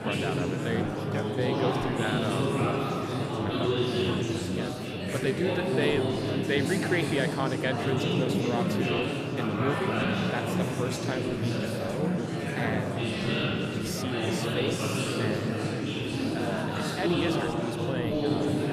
Rundown of it, they yeah. they go through that. Um, not that we're gonna, not gonna do this again, but they do that. They they recreate the iconic entrance of Nosferatu in the movie. That's the first time we meet Defoe, and we see his face. And uh it's Eddie Izzard who's playing um